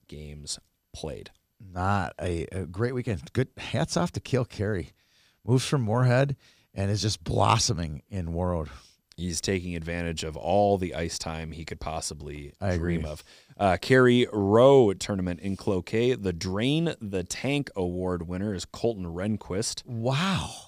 games played. Not a, a great weekend. Good Hats off to Kale Carey. Moves from Moorhead and is just blossoming in Warroad. He's taking advantage of all the ice time he could possibly I dream agree. of. Carrie uh, Rowe tournament in Cloquet. The Drain the Tank award winner is Colton Rehnquist. Wow.